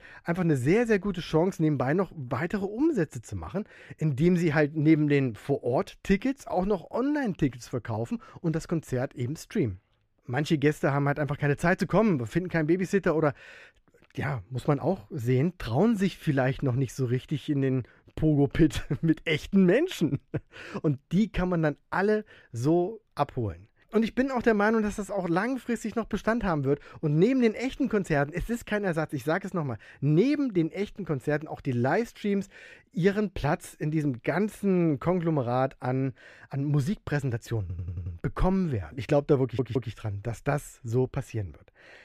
einfach eine sehr, sehr gute Chance, nebenbei noch weitere Umsätze zu machen, indem sie halt neben den vor Ort Tickets auch noch Online-Tickets verkaufen und das Konzert eben streamen. Manche Gäste haben halt einfach keine Zeit zu kommen, finden keinen Babysitter oder ja, muss man auch sehen, trauen sich vielleicht noch nicht so richtig in den Pogo Pit mit echten Menschen. Und die kann man dann alle so abholen. Und ich bin auch der Meinung, dass das auch langfristig noch Bestand haben wird. Und neben den echten Konzerten, es ist kein Ersatz, ich sage es nochmal: neben den echten Konzerten auch die Livestreams ihren Platz in diesem ganzen Konglomerat an, an Musikpräsentationen bekommen werden. Ich glaube da wirklich dran, dass das so passieren wird.